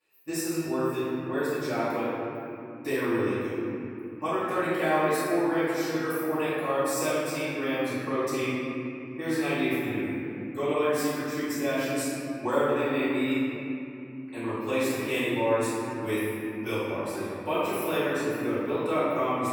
this isn't worth it, where's the chocolate? They're really good. 130 calories, 4 grams of sugar, 4 net carbs, 17 grams of protein. Here's an idea for the new year go to all your secret treat stashes, wherever they may be, and replace the candy bars with. Built bars. There's a bunch of flavors, and if you go to built.com, use